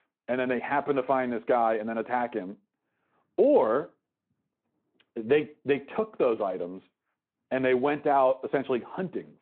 and then they happen to find this guy and then attack him, or they, they took those items and they went out essentially hunting